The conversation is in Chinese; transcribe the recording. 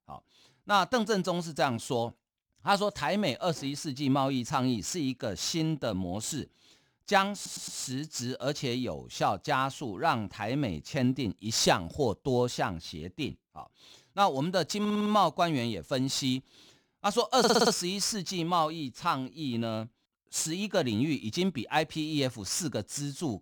啊。那邓正中是这样说，他说台美二十一世纪贸易倡议是一个新的模式，将实质而且有效加速让台美签订一项或多项协定啊。那我们的经贸官员也分析，他说二十一世纪贸易倡议呢？十一个领域已经比 I P E F 四个支柱